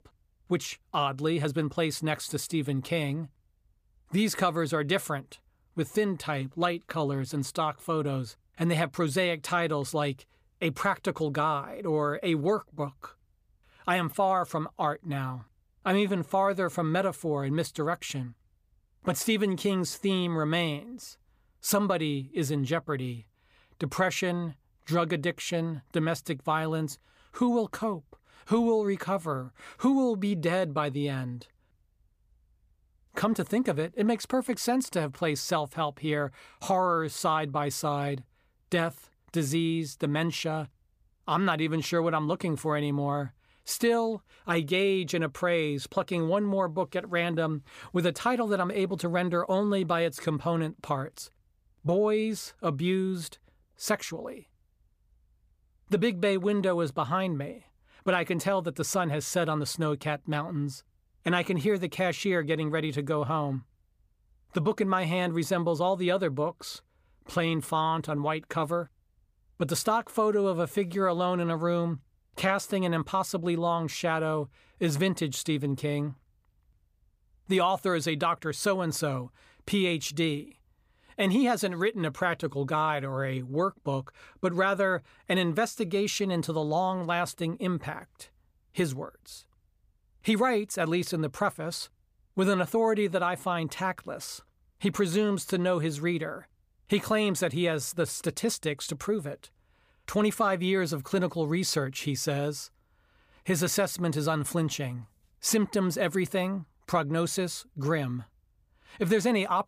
which oddly has been placed next to Stephen King. These covers are different, with thin type, light colors, and stock photos, and they have prosaic titles like A Practical Guide or A Workbook. I am far from art now, I'm even farther from metaphor and misdirection but Stephen King's theme remains somebody is in jeopardy depression drug addiction domestic violence who will cope who will recover who will be dead by the end come to think of it it makes perfect sense to have placed self help here horror side by side death disease dementia i'm not even sure what i'm looking for anymore Still I gauge and appraise plucking one more book at random with a title that I'm able to render only by its component parts boys abused sexually The big bay window is behind me but I can tell that the sun has set on the snowcat mountains and I can hear the cashier getting ready to go home The book in my hand resembles all the other books plain font on white cover but the stock photo of a figure alone in a room Casting an impossibly long shadow is vintage Stephen King. The author is a Dr. So and so, Ph.D., and he hasn't written a practical guide or a workbook, but rather an investigation into the long lasting impact, his words. He writes, at least in the preface, with an authority that I find tactless. He presumes to know his reader, he claims that he has the statistics to prove it. 25 years of clinical research, he says. His assessment is unflinching. Symptoms, everything. Prognosis, grim. If there's any